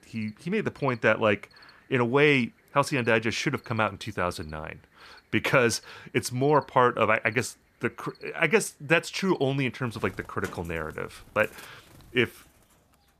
he made the point that like in a way, Halcyon Digest should have come out in 2009 because it's more part of I, I guess the I guess that's true only in terms of like the critical narrative. But if